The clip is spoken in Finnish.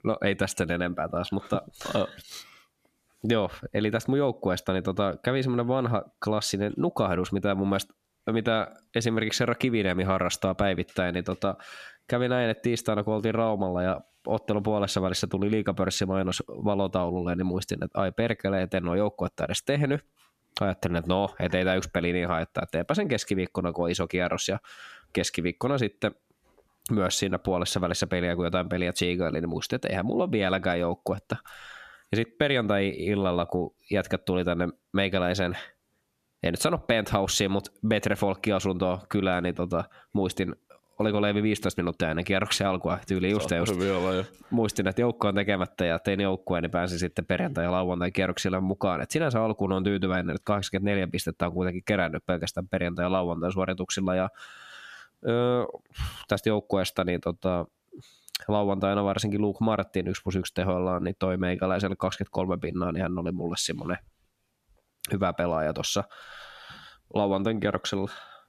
No ei tästä enempää taas, mutta Joo, eli tästä mun joukkueesta niin tota, kävi semmoinen vanha klassinen nukahdus, mitä, mun mielestä, mitä esimerkiksi Herra Kiviniemi harrastaa päivittäin. Niin tota, kävi näin, että tiistaina kun oltiin Raumalla ja ottelun puolessa välissä tuli liikapörssimainos valotaululle, niin muistin, että ai perkele, että en ole joukkuetta edes tehnyt. Ajattelin, että no, ettei tämä yksi peli niin haittaa, että sen keskiviikkona, kun on iso kierros, ja keskiviikkona sitten myös siinä puolessa välissä peliä, kun jotain peliä tsiigaili, niin muistin, että eihän mulla ole vieläkään joukku, ja sitten perjantai-illalla, kun jätkät tuli tänne meikäläisen, en nyt sano penthouseen, mutta Betre Folkki kylään, niin tota, muistin, oliko Leivi 15 minuuttia ennen kierroksen alkua tyyli Se just, on hyvin just olla, Muistin, että joukko on tekemättä ja tein joukkueen, niin pääsin sitten perjantai- ja lauantai-kierroksille mukaan. Et sinänsä alkuun on tyytyväinen, että 84 pistettä on kuitenkin kerännyt pelkästään perjantai- ja lauantai-suorituksilla. Ja, öö, tästä joukkueesta, niin tota, Lauantaina varsinkin Luke Martin 1-1 tehoillaan, niin toi meikäläiselle 23 pinnaan, niin hän oli mulle semmoinen hyvä pelaaja tuossa lauantain kierroksella.